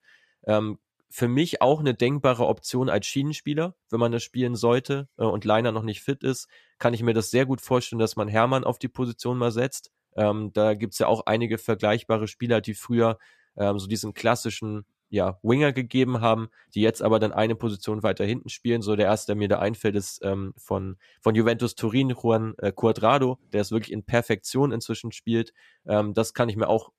Ähm, für mich auch eine denkbare Option als Schienenspieler, wenn man das spielen sollte äh, und Leiner noch nicht fit ist, kann ich mir das sehr gut vorstellen, dass man Hermann auf die Position mal setzt. Ähm, da gibt es ja auch einige vergleichbare Spieler, die früher ähm, so diesen klassischen ja, Winger gegeben haben, die jetzt aber dann eine Position weiter hinten spielen. So der erste, der mir da einfällt, ist ähm, von, von Juventus Turin, Juan äh, Cuadrado, der es wirklich in Perfektion inzwischen spielt. Ähm, das kann ich mir auch